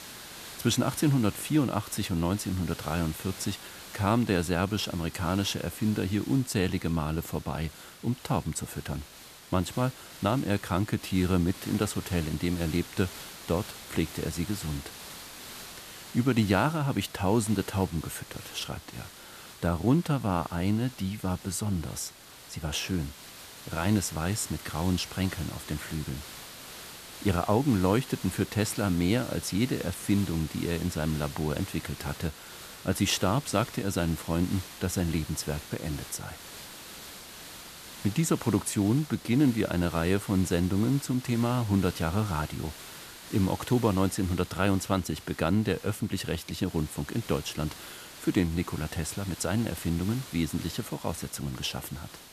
Zwischen 1884 und 1943 kam der serbisch-amerikanische Erfinder hier unzählige Male vorbei, um Tauben zu füttern. Manchmal nahm er kranke Tiere mit in das Hotel, in dem er lebte. Dort pflegte er sie gesund. Über die Jahre habe ich tausende Tauben gefüttert, schreibt er. Darunter war eine, die war besonders. Sie war schön. Reines Weiß mit grauen Sprenkeln auf den Flügeln. Ihre Augen leuchteten für Tesla mehr als jede Erfindung, die er in seinem Labor entwickelt hatte. Als sie starb, sagte er seinen Freunden, dass sein Lebenswerk beendet sei. Mit dieser Produktion beginnen wir eine Reihe von Sendungen zum Thema 100 Jahre Radio. Im Oktober 1923 begann der öffentlich-rechtliche Rundfunk in Deutschland, für den Nikola Tesla mit seinen Erfindungen wesentliche Voraussetzungen geschaffen hat.